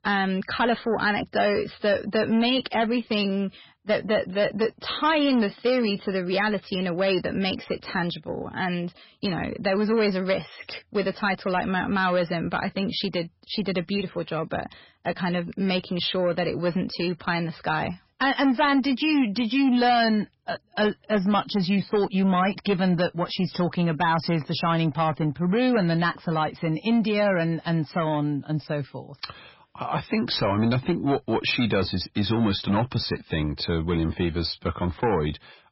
um colourful anecdotes that that make everything that, that that that tie in the theory to the reality in a way that makes it tangible. And you know, there was always a risk with a title like Maoism, but I think she did she did a beautiful job at, at kind of making sure that it wasn't too pie in the sky. And, and Zan, did you did you learn? as much as you thought you might given that what she's talking about is the shining path in peru and the naxalites in india and, and so on and so forth i think so i mean i think what, what she does is is almost an opposite thing to william fever's book on freud